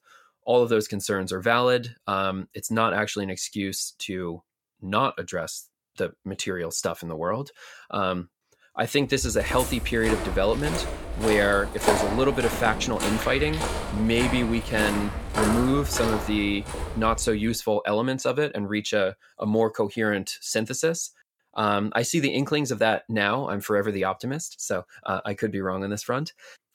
All of those concerns are valid. Um, it's not actually an excuse to not address the material stuff in the world. Um, I think this is a healthy period of development where if there's a little bit of factional infighting, maybe we can. Remove some of the not so useful elements of it and reach a, a more coherent synthesis. Um, I see the inklings of that now. I'm forever the optimist, so uh, I could be wrong on this front.